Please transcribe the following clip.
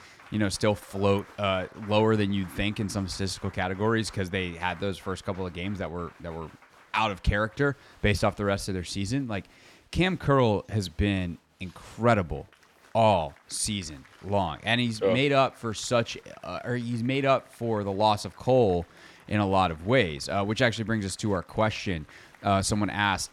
you know, still float uh lower than you'd think in some statistical categories because they had those first couple of games that were that were out of character based off the rest of their season. Like Cam Curl has been incredible all season long. And he's oh. made up for such, uh, or he's made up for the loss of Cole in a lot of ways, uh, which actually brings us to our question. Uh, someone